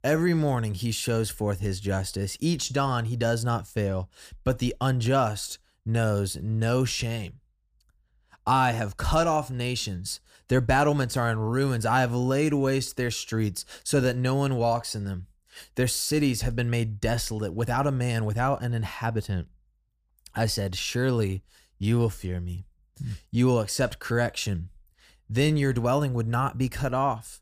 Every morning he shows forth his justice. Each dawn he does not fail. But the unjust knows no shame. I have cut off nations. Their battlements are in ruins. I have laid waste their streets so that no one walks in them. Their cities have been made desolate, without a man, without an inhabitant. I said, Surely you will fear me you will accept correction then your dwelling would not be cut off